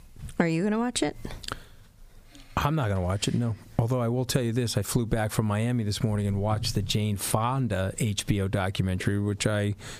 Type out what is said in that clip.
are you going to watch it? I'm not going to watch it. No. Although I will tell you this, I flew back from Miami this morning and watched the Jane Fonda HBO documentary, which I